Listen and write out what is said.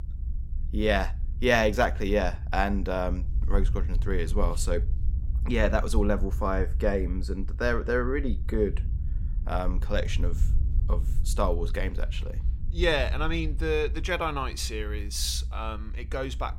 Yeah, yeah, exactly, yeah, and um, Rogue Squadron three as well. So, yeah, that was all level five games, and they're they're a really good um, collection of of Star Wars games, actually. Yeah, and I mean the the Jedi Knight series, um, it goes back